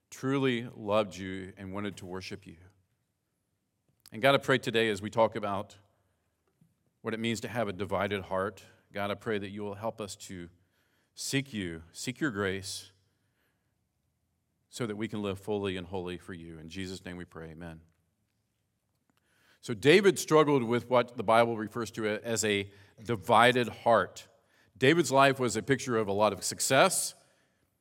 truly loved you and wanted to worship you and god i pray today as we talk about what it means to have a divided heart. God, I pray that you will help us to seek you, seek your grace so that we can live fully and holy for you. In Jesus name we pray. Amen. So David struggled with what the Bible refers to as a divided heart. David's life was a picture of a lot of success